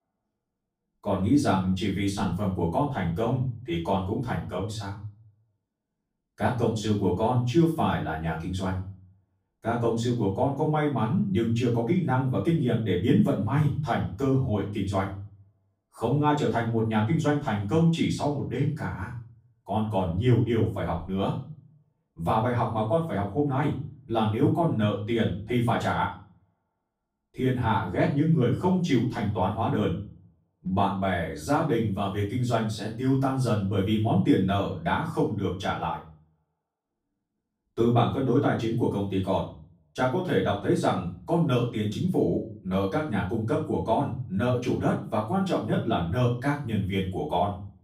Con nghĩ rằng chỉ vì sản phẩm của con thành công thì con cũng thành công sao? Các cộng sự của con chưa phải là nhà kinh doanh. Các cộng sự của con có may mắn nhưng chưa có kỹ năng và kinh nghiệm để biến vận may thành cơ hội kinh doanh. Không ai trở thành một nhà kinh doanh thành công chỉ sau một đêm cả. Con còn nhiều điều phải học nữa. Và bài học mà con phải học hôm nay là nếu con nợ tiền thì phải trả. Thiên hạ ghét những người không chịu thanh toán hóa đơn bạn bè, gia đình và việc kinh doanh sẽ tiêu tan dần bởi vì món tiền nợ đã không được trả lại. Từ bảng cân đối tài chính của công ty con, cha có thể đọc thấy rằng con nợ tiền chính phủ, nợ các nhà cung cấp của con, nợ chủ đất và quan trọng nhất là nợ các nhân viên của con.